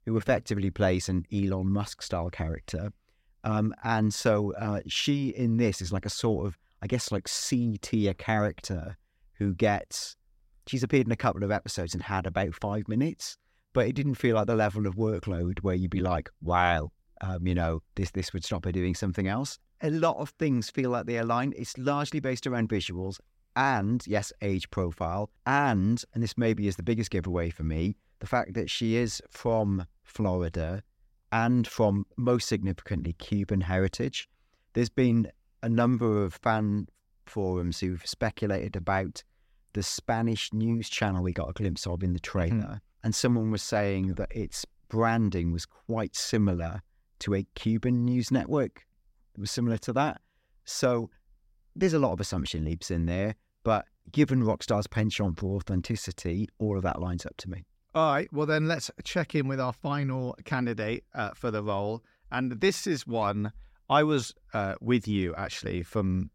who effectively plays an Elon Musk-style character. Um, and so uh, she in this is like a sort of i guess like c tier character who gets she's appeared in a couple of episodes and had about five minutes but it didn't feel like the level of workload where you'd be like wow um, you know this this would stop her doing something else a lot of things feel like they align it's largely based around visuals and yes age profile and and this maybe is the biggest giveaway for me the fact that she is from florida and from most significantly Cuban heritage. There's been a number of fan forums who've speculated about the Spanish news channel we got a glimpse of in the trailer. Mm. And someone was saying that its branding was quite similar to a Cuban news network, it was similar to that. So there's a lot of assumption leaps in there. But given Rockstar's penchant for authenticity, all of that lines up to me. All right, well, then let's check in with our final candidate uh, for the role. And this is one I was uh, with you actually from